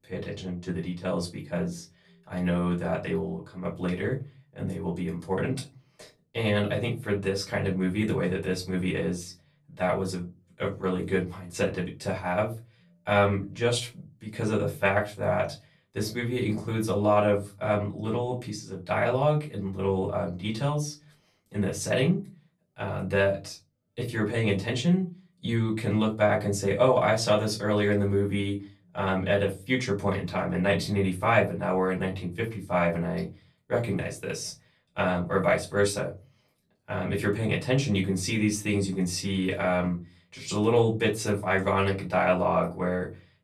pay attention to the details because I know that they will come up later and they will be important. And I think for this kind of movie, the way that this movie is, that was a, a really good mindset to, to have um, just because of the fact that this movie includes a lot of um, little pieces of dialogue and little um, details. In the setting, uh, that if you're paying attention, you can look back and say, Oh, I saw this earlier in the movie um, at a future point in time in 1985, and now we're in 1955, and I recognize this, um, or vice versa. Um, if you're paying attention, you can see these things. You can see um, just little bits of ironic dialogue where